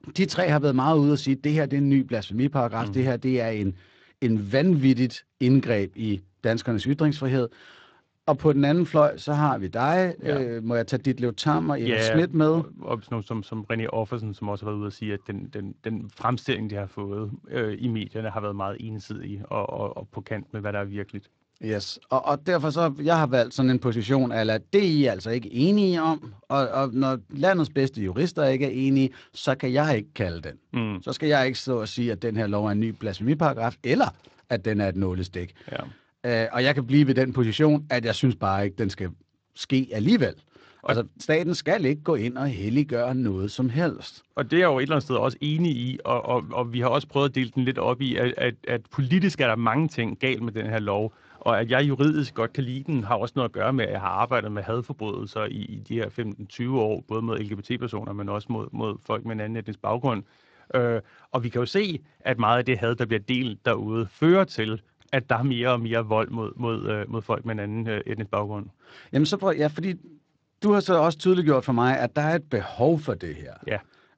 De tre har været meget ude at sige, at det her det er en ny blasfemiparagraf, paragraf mm. det her det er en, en vanvittigt indgreb i danskernes ytringsfrihed. Og på den anden fløj, så har vi dig. Ja. Øh, må jeg tage dit tam og i ja, ja. smidt med? Ja, og, og sådan, som, som René Offersen, som også har været ude og sige, at den, den, den fremstilling, de har fået øh, i medierne, har været meget ensidig og, og, og på kant med, hvad der er virkeligt. Yes, og, og derfor så jeg har jeg valgt sådan en position, at det er I altså ikke enige om, og, og når landets bedste jurister ikke er enige, så kan jeg ikke kalde den. Mm. Så skal jeg ikke stå og sige, at den her lov er en ny blasfemiparagraf, eller at den er et nålestik. Ja. Og jeg kan blive ved den position, at jeg synes bare ikke, den skal ske alligevel. Altså, staten skal ikke gå ind og helliggøre noget som helst. Og det er jeg jo et eller andet sted også enig i, og, og, og vi har også prøvet at dele den lidt op i, at, at, at politisk er der mange ting galt med den her lov, og at jeg juridisk godt kan lide den, har også noget at gøre med, at jeg har arbejdet med hadforbrydelser i, i de her 15-20 år, både mod LGBT-personer, men også mod, mod folk med en anden etnisk baggrund. Øh, og vi kan jo se, at meget af det had, der bliver delt derude, fører til at der er mere og mere vold mod, mod, mod, mod folk med en anden etnisk baggrund. Jamen så jeg. Ja, fordi du har så også tydeligt gjort for mig, at der er et behov for det her. Ja. Uh,